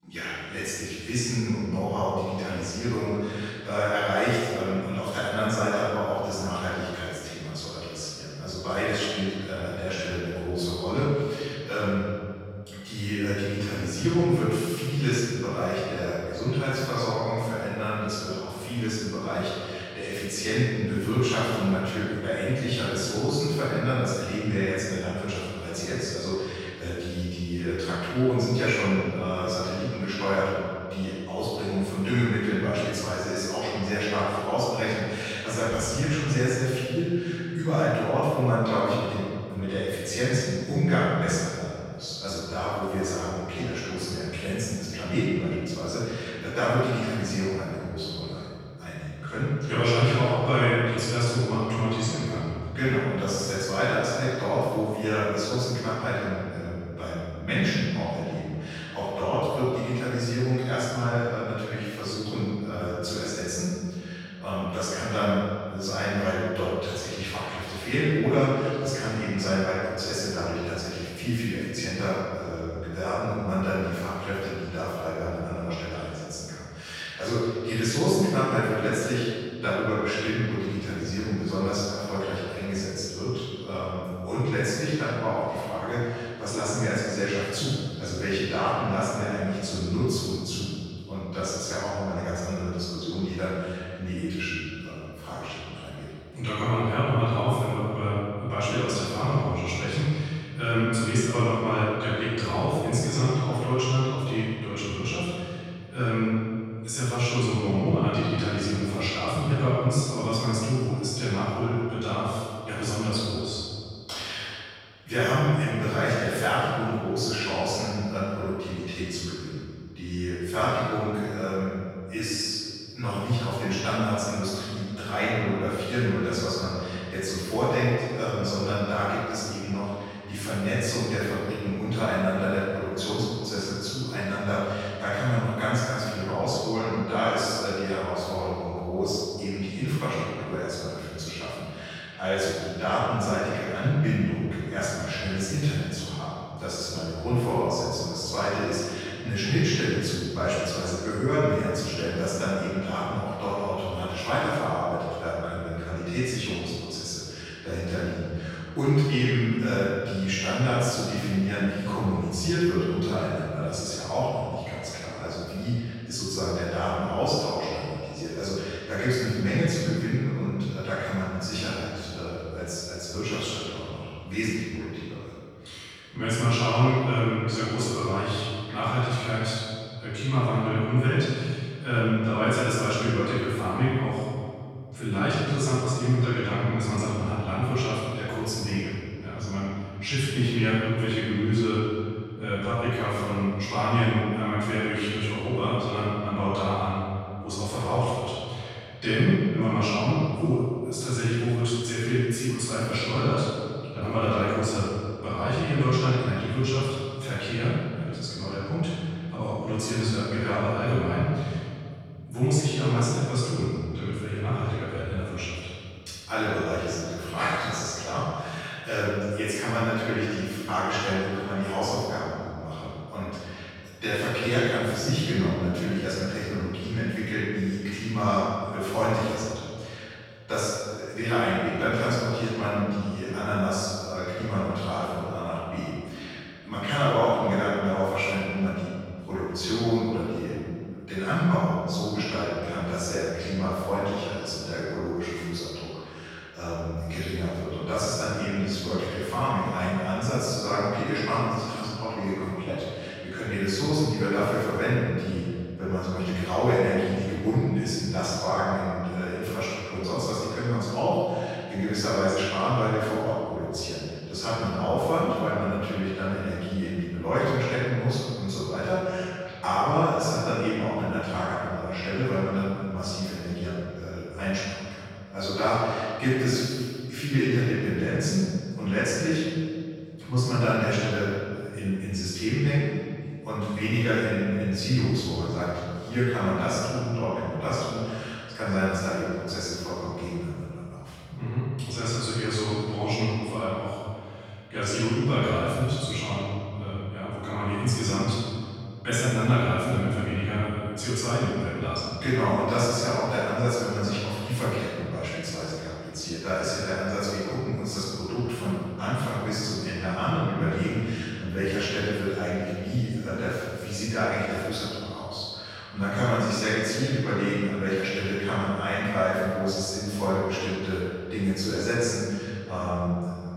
ja letztlich wissen und know-how digitalisierung äh, erreicht ähm, und auf der anderen seite aber auch das nachhaltigkeitsthema zu adressieren. also beides spielt äh, an der stelle eine große rolle. Ähm die Digitalisierung wird vieles im Bereich der Gesundheitsversorgung verändern. Das wird auch vieles im Bereich der effizienten Bewirtschaftung natürlich oder endlicher Ressourcen verändern. Das erleben wir ja jetzt in der Landwirtschaft bereits jetzt. Also die, die Traktoren sind ja schon Satelliten gesteuert und die Ausbringung von Düngemitteln beispielsweise ist auch schon sehr stark vorausberechnet. Also da passiert schon sehr, sehr viel. Überall dort, wo man, glaube ich, mit dem mit der Effizienz im Umgang besser werden muss. Also da, wo wir sagen, okay, da stoßen wir an Grenzen des Planeten beispielsweise, da wird Digitalisierung eine große Rolle ein, einnehmen können. Ja, wahrscheinlich aber auch bei Dienstleistungen, wo man automatisieren kann. Ne? Genau, und das ist der zweite Aspekt. Dort, wo wir Ressourcenknappheit im, äh, beim Menschen auch erleben, auch dort wird Digitalisierung erstmal äh, natürlich versuchen äh, zu ersetzen. Das kann dann sein, weil dort tatsächlich Fachkräfte fehlen oder das kann eben sein, weil Prozesse dadurch tatsächlich viel, viel effizienter werden und man dann die Fachkräfte, die da frei werden, an anderer Stelle einsetzen kann. Also die Ressourcenknappheit wird letztlich darüber bestimmen, wo Digitalisierung besonders erfolgreich eingesetzt wird und letztlich dann aber auch die Frage, was lassen wir als Gesellschaft zu? Also welche Daten lassen wir eigentlich zur Nutzung zu? Und das ist ja auch noch mal eine ganz andere Diskussion, die dann in die ethischen äh, Fragestellungen reingeht. Und da kommen wir nachher noch mal drauf, wenn wir über Beispiele aus der Pharmabranche sprechen. Ähm, zunächst aber noch mal der Blick drauf insgesamt auf Deutschland, auf die deutsche Wirtschaft. Ähm, ist ja fast schon so ein mot, Man hat die Digitalisierung verschlafen hier bei uns. Aber was meinst du? Wo ist der Nachholbedarf ja besonders groß? Wir haben im Bereich der Fertigung große Chancen, äh, Produktivität zu gewinnen. Die Fertigung ähm, ist noch nicht auf den Standards Industrie 3.0 oder 4.0, das was man jetzt so vordenkt, ähm, sondern da gibt es eben noch die Vernetzung der Fabriken untereinander, der Produktionsprozesse zueinander. Da kann man noch ganz, ganz viel rausholen und da ist äh, die Herausforderung groß eben die Infrastruktur erstmal dafür zu schaffen. Also die datenseitige Anbindung, erstmal schnelles Internet zu haben. Das ist mal eine Grundvoraussetzung. Das Zweite ist, eine Schnittstelle zu beispielsweise Behörden herzustellen, dass dann eben Daten auch dort automatisch weiterverarbeitet werden können, wenn Qualitätssicherungsprozesse dahinter liegen. Und eben äh, die Standards zu definieren, wie kommuniziert wird untereinander. Das ist ja auch noch nicht ganz klar. Also wie ist sozusagen der Datenaustausch standardisiert. Also da gibt es eine Menge zu gewinnen und äh, da kann man mit Sicherheit äh, als, als Wirtschaftsstandort noch wesentlich produktiver werden. Wenn wir jetzt mal schauen, ähm, dieser große Bereich Nachhaltigkeit, äh, Klimawandel, Umwelt, ähm, da war jetzt ja das Beispiel Vertical Farming auch vielleicht interessant aus dem Hintergedanken, dass man sagt, man hat Landwirtschaft der kurzen Wege. Ja, also man schifft nicht mehr irgendwelche Gemüse, äh, Paprika von Spanien einmal quer durch, durch Europa, sondern man baut da an, wo es auch verbraucht wird. Denn wenn wir mal schauen, wo ist tatsächlich, wo wird sehr viel CO2 verschleudert, dann haben wir da drei große Bereiche hier in Deutschland: Energiewirtschaft, Verkehr, ja, das ist genau der Punkt, aber auch produzierendes Gewerbe allgemein. Wo muss ich hier am meisten etwas tun, damit wir hier nachhaltiger werden in der Wirtschaft? Alle Bereiche sind gefragt, das ist klar. Jetzt kann man natürlich die Frage stellen, wo kann man die Hausaufgaben gut machen. Und der Verkehr kann für sich genommen natürlich erstmal Technologien entwickeln, die klimafreundlicher sind. Das wäre ein Weg. Dann transportiert man die Ananas klimaneutral von A nach B. Man kann aber auch den Gedanken darauf verschwenden, wie man die... Produktion oder die, den Anbau so gestalten kann, dass er klimafreundlicher ist und der ökologische Fußabdruck ähm, geringer wird. Und das ist dann eben dieses Vertical Farming, ein Ansatz zu sagen, okay, wir sparen uns die Transportwege komplett. Wir können die Ressourcen, die wir dafür verwenden, die wenn man so möchte, graue Energie, die gebunden ist in Lastwagen, in äh, Infrastruktur und sonst was, die können wir uns auch in gewisser Weise sparen, weil wir vor Ort produzieren. Das hat einen Aufwand, weil man natürlich dann Energie in die Beleuchtung stecken muss und so weiter. Aber es hat dann eben auch einen Ertrag an anderer Stelle, weil man dann massiv Energie äh, einsparen kann. Also da gibt es viele Interdependenzen und letztlich muss man da an der Stelle in, in Systemen denken. Und weniger in, in Silos, wo man sagt, hier kann man das tun, dort kann man das tun. Es kann sein, dass da eben Prozesse vollkommen gegeneinander laufen. Mhm. Das heißt also eher so Branchen und vor allem auch ja, siloübergreifend zu schauen, äh, ja, wo kann man hier insgesamt... Besser ineinandergreifen, damit wir weniger CO2 in die Umwelt blasen. Genau, und das ist ja auch der Ansatz, wenn man sich auf Lieferketten beispielsweise kapriziert. Da ist ja der Ansatz, wir gucken uns das Produkt von Anfang bis zum Ende an und überlegen, an welcher Stelle wird eigentlich, wie, der, wie sieht da eigentlich der Fußabdruck aus? Und dann kann man sich sehr gezielt überlegen, an welcher Stelle kann man eingreifen, wo es ist, sinnvoll, bestimmte. Dinge zu ersetzen ähm,